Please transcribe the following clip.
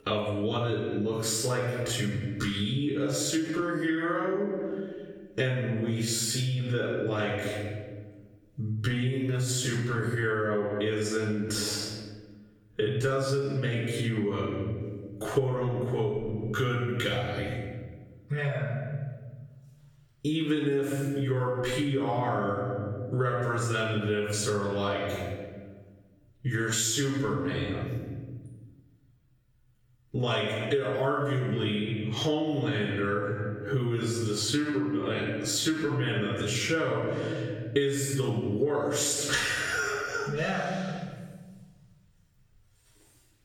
of what it looks like to be a superhero. And we see that, like, being a superhero isn't, it doesn't make you a quote unquote good guy. Yeah even if your pr representatives are like your superman like arguably homelander who is the superman of the show is the worst yeah